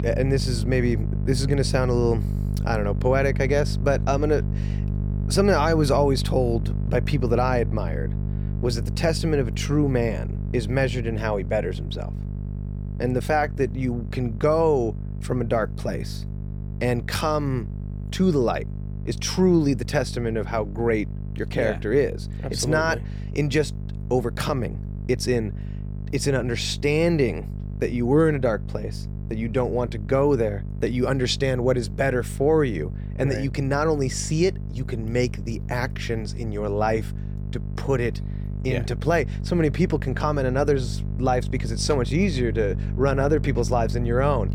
and this is maybe this is going to sound a little, I don't know, poetic, I guess, but I'm going to something that I was always told by people that I admired was that the Testament of a true man is measured in how he betters himself. And the fact that you can go from a dark place and come to the light is truly the Testament of how great your character yeah. is. Absolutely. It's not in just, Overcoming. It's in it's in understanding that you were in a dark place, that you don't want to go there, that you understand what is better for you, and right. that you can not only see it, you can make the actions in your life to put it into yeah. play. So many people can comment on others' lives because it's so much easier to run other people's lives in your own.